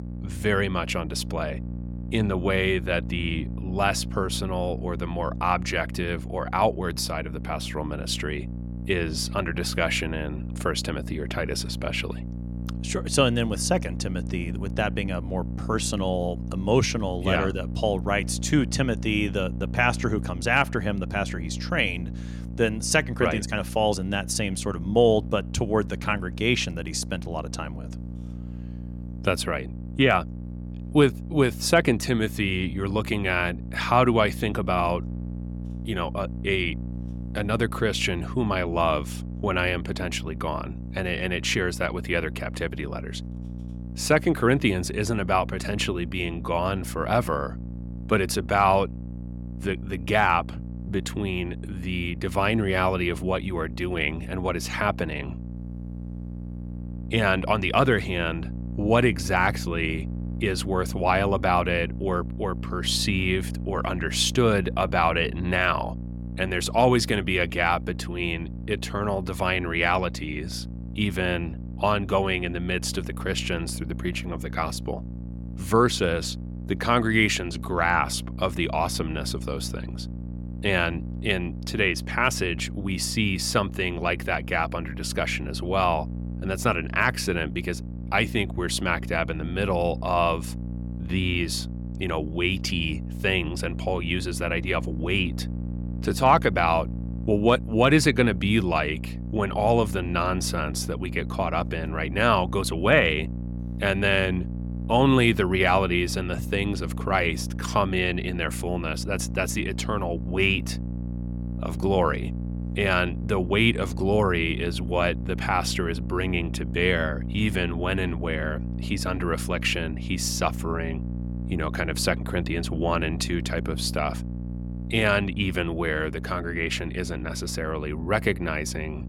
very much on display in the way that the less personal or the more objective or outward side of the pastoral ministry is under discussion in First Timothy or Titus, especially. Sure. So and then with Second Timothy, with that being a more personal, emotional letter yeah. that Paul writes to Timothy, the the pastor who comes after him, the pastor he's trained, then second Corinthians right. kind of falls in that same sort of mold, but toward the congregation that he spent a lot of time with. That's right. Yeah. With, with Second Timothy, you're looking at how do I think about you know, a, a another Christian whom I love when I am potentially gone? And it, and it shares that with the other captivity letters. Second Corinthians isn't about potentially being gone forever, but it's about the the gap between the divine reality of what you are doing and what is happening. And on the other hand, what exactly, is worthwhile about it or or perceived or understood about it now. And there's always going to be a gap between eternal divine realities, even ongoing in the midst of the Christians through the preaching of the gospel, versus the congregation's grasp of the awesomeness of those things. And in today's passage, we see something like that gap under discussion as well. And that's not an accident because I think we're smack dab in the middle of these, you know, weighty things and Paul uses that idea of weight to talk about, well what, what is it going to be like when all of the nonsense that we get caught up in right now goes away and then only the realities and the things of Christ come in in their fullness. That's that's the eternal weight of glory and the weight of glory is what the pastor is bringing to bear even when and where he's under affliction he's suffering you know kind of second corinthians 1 and 2 type of stuff and even where the congregation isn't necessarily recognizing